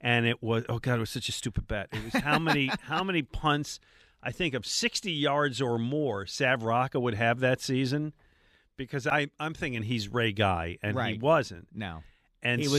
and it was oh god it was such a stupid bet it was how many how many punts i think of 60 yards or more sav rocca would have that season because I, i'm i thinking he's ray guy and right. he wasn't now and he